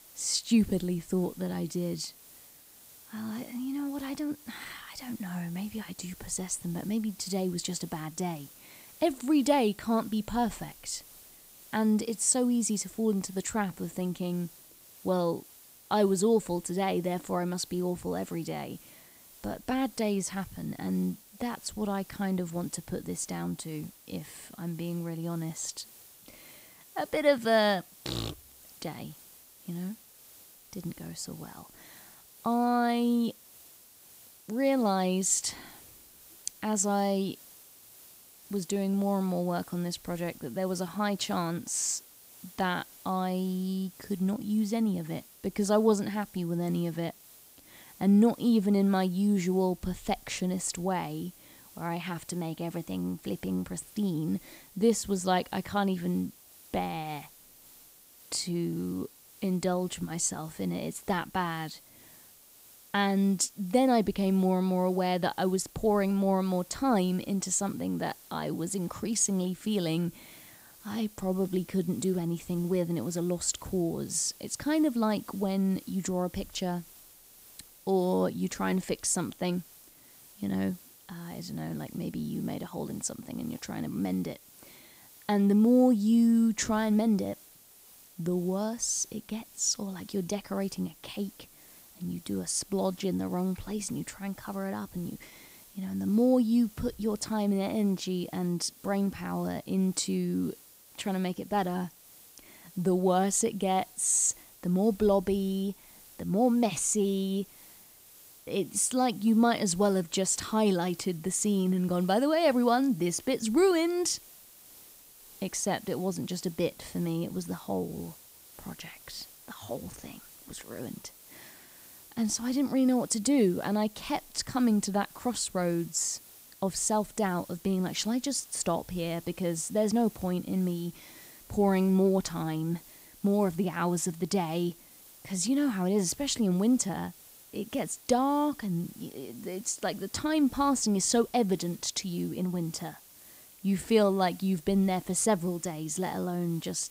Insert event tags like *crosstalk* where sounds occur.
stupidly thought that I did uh, you know what i don't i don't know maybe i do possess them but maybe today was just a bad day every day can't be perfect and it's so easy to fall into the trap of thinking well i was awful today therefore i must be awful every day but bad days happen and that's what i kind of want to put this down to if i'm being really honest a bit of a *laughs* day you know didn't go so well. I realized as I was doing more and more work on this project that there was a high chance that I could not use any of it because I wasn't happy with any of it. And not even in my usual perfectionist way where I have to make everything flipping pristine. This was like, I can't even bear to. Indulge myself in it. It's that bad. And then I became more and more aware that I was pouring more and more time into something that I was increasingly feeling I probably couldn't do anything with and it was a lost cause. It's kind of like when you draw a picture or you try and fix something. You know, I don't know, like maybe you made a hole in something and you're trying to mend it. And the more you try and mend it, the worse it gets, or like you're decorating a cake and you do a splodge in the wrong place and you try and cover it up, and you, you know, and the more you put your time and energy and brain power into trying to make it better, the worse it gets, the more blobby, the more messy. It's like you might as well have just highlighted the scene and gone, by the way, everyone, this bit's ruined. Except it wasn't just a bit for me, it was the whole project. The whole thing was ruined. And so I didn't really know what to do. And I kept coming to that crossroads of self doubt of being like, Shall I just stop here? Because there's no point in me pouring more time, more of the hours of the day. Because you know how it is, especially in winter, it gets dark and it's like the time passing is so evident to you in winter. You feel like you've been there for several days, let alone